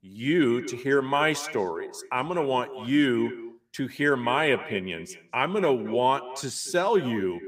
you to hear my stories i'm going to want you to hear my opinions i'm going to want to sell you